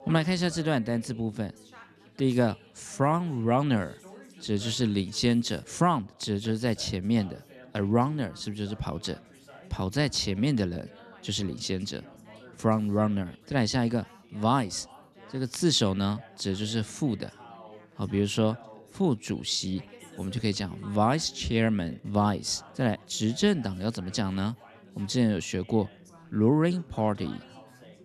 们来看一下这段单词部分。第一个 front runner，指的就是领先者。front 指的就是在前面的，a runner 是不是就是跑者？跑在前面的人就是领先者，front runner。再来下一个 vice，这个自首呢指的就是副的。好，比如说副主席，我们就可以讲 vice chairman。vice 再来，执政党要怎么讲呢？我们之前有学过 ruling